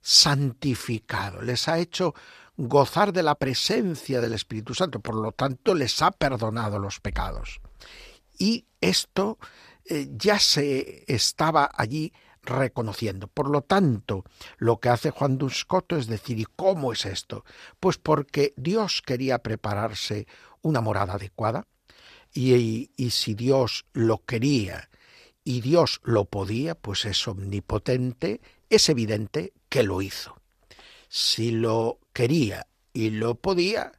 santificado, les ha hecho gozar de la presencia del Espíritu Santo, por lo tanto les ha perdonado los pecados. Y esto eh, ya se estaba allí reconociendo. Por lo tanto, lo que hace Juan D'Uscoto de es decir, ¿y cómo es esto? Pues porque Dios quería prepararse una morada adecuada y, y, y si Dios lo quería y Dios lo podía, pues es omnipotente, es evidente que lo hizo. Si lo quería y lo podía,